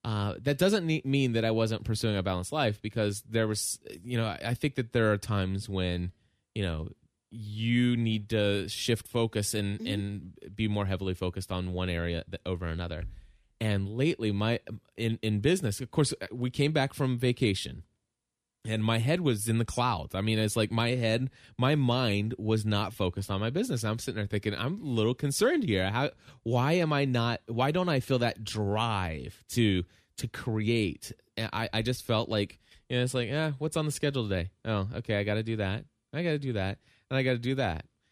that doesn't mean that I wasn't pursuing a balanced life because there was, you know, I think that there are times when, you know, you need to shift focus and, mm-hmm. and be more heavily focused on one area over another and lately my in in business of course we came back from vacation and my head was in the clouds i mean it's like my head my mind was not focused on my business and i'm sitting there thinking i'm a little concerned here How, why am i not why don't i feel that drive to to create and I, I just felt like you know it's like yeah what's on the schedule today oh okay i gotta do that i gotta do that and i gotta do that